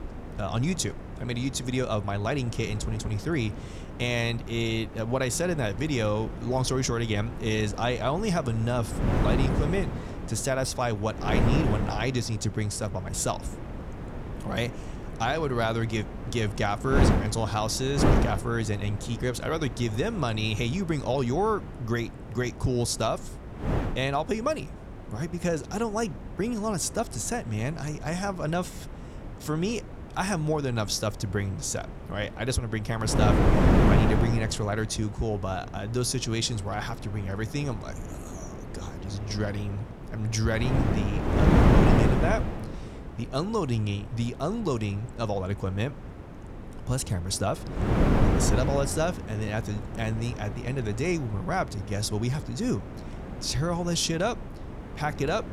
uh, on YouTube, I made a YouTube video of my lighting kit in 2023, and it what I said in that video. Long story short, again, is I I only have enough lighting equipment to satisfy what I need when I just need to bring stuff by myself, right? I would rather give give gaffers and rental houses, right gaffers and, and key grips. I'd rather give them money. Hey, you bring all your great great cool stuff and I'll pay you money, right? Because I don't like bringing a lot of stuff to set, man. I, I have enough for me, I have more than enough stuff to bring to set, right? I just want to bring camera stuff. If I need to bring an extra light or two, cool, but uh, those situations where I have to bring everything, I'm like, oh god, just dreading. I'm dreading the uh, the loading in of that. The unloading the unloading of all that equipment plus camera stuff. We gotta set up all that stuff. And then at the and the at the end of the day, when we're wrapped, guess what we have to do? Tear all this shit up, pack it up,